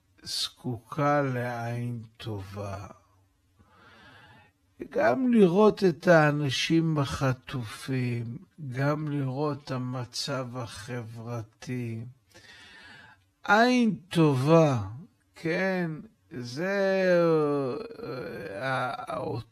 זקוקה לעין טובה. וגם לראות את האנשים החטופים, גם לראות את המצב החברתי. עין טובה, כן? זה